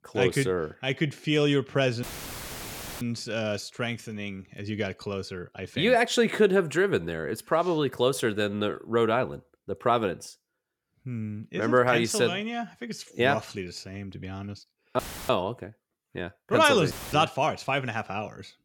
closer. I could, I could feel your presence uh strengthening as you got closer, I think you actually could have driven there. It's probably closer than the Rhode Island. The Providence. Hmm. Is Remember how Pennsylvania? you said... I think it's yeah. roughly the same, to be honest. Oh, okay. Yeah. Rhode Island's not far. It's five and a half hours.